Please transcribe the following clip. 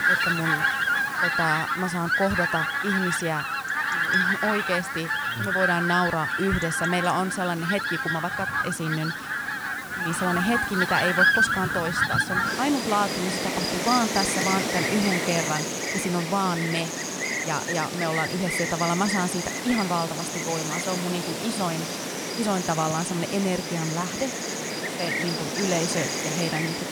että mun, tota, mä saan kohdata ihmisiä niin kuin ihan oikeasti. Ja me voidaan nauraa yhdessä. Meillä on sellainen hetki, kun mä vaikka esiinnyn, niin sellainen hetki, mitä ei voi koskaan toistaa. Se on ainutlaatuinen, niin se tapahtuu vaan tässä, vaan tämän yhden kerran ja siinä on vaan me. Ja, ja me ollaan yhdessä tavalla tavallaan mä saan siitä ihan valtavasti voimaa. Se on mun niin kuin isoin, isoin, tavallaan semmoinen energian lähde, se niin kuin yleisö ja heidän niin